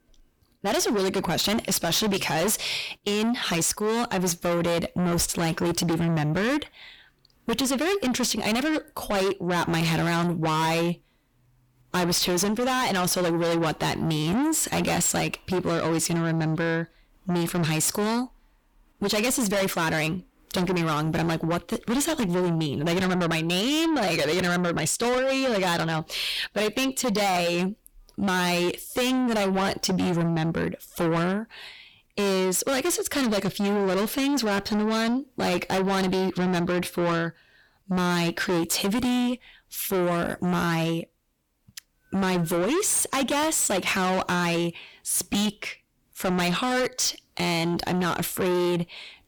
That is a really good question, especially because in high school I was voted most likely to be remembered, which is a very interesting. I never quite wrap my head around why. I was chosen for that and also like really what that means. I guess like people are always going to remember me from high school, which I guess is very flattering. Don't get me wrong, but I'm like what the, what does that like really mean? Are they going to remember my name? Like are they going to remember my story? Like I don't know. But I think today my thing that I want to be remembered for is well, I guess it's kind of like a few little things wrapped into one. Like I want to be remembered for my creativity, for my my voice i guess like how i speak from my heart and i'm not afraid